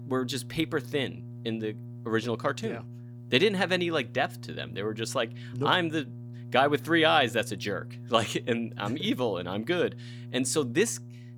were just paper thin in the original cartoon. Yeah. They didn't have any like depth to them. They were just like, nope. "I'm the guy with three eyes. That's a jerk. Like, and I'm evil and I'm good." And so this,